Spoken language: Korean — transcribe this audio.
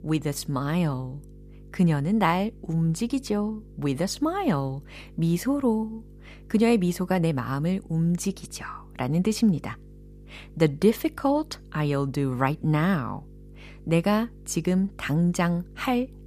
with a smile. 그녀는 날 움직이죠. with a smile. 미소로. 그녀의 미소가 내 마음을 움직이죠. 라는 뜻입니다. The difficult I'll do right now. 내가 지금 당장 할